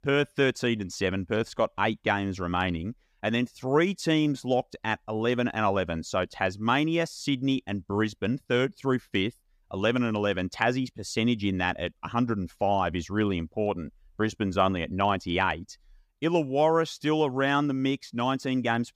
Perth thirteen and seven. Perth's got eight games remaining, and then three teams locked at eleven and eleven. So Tasmania, Sydney, and Brisbane, third through fifth. Eleven and eleven. Tassie's percentage in that at 105 is really important. Brisbane's only at 98. Illawarra still around the mix. 19 games